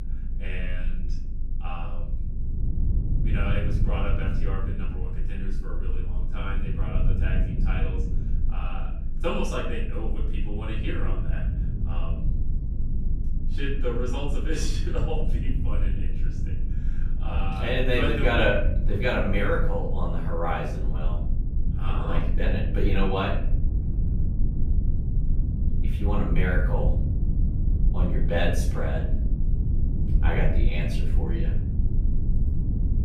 and um, you know it was brought up ftr have been number one contenders for a really long time they brought up the tag team titles uh, it's almost like they know what people want to hear on that um, should the results of it should all be fun and interesting uh, and they, they've the, got a they've got a miracle on the horizon will oh. and Mike Bennett. but you know what If you want a miracle on your bedspread, I got the answer for you.